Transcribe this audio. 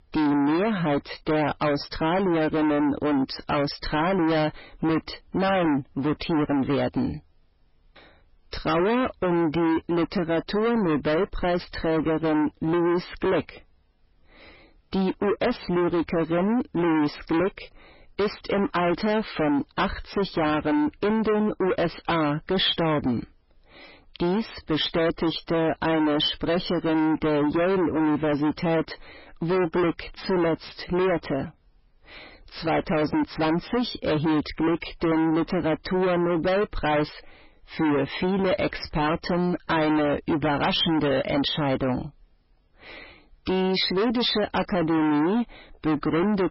die Mehrheit der Australierinnen und Australier mit Nein votieren werden. Trauer um die Literatur-Nobelpreisträgerin Louise Glick die US-Lyrikerin Louise Glick ist im Alter von 80 Jahren in den USA gestorben. Dies bestätigte eine Sprecherin der Yale-Universität, wo Glick zuletzt lehrte. 2020 erhielt Glick den Literaturnobelpreis, für viele Experten eine überraschende Entscheidung. Die schwedische Akademie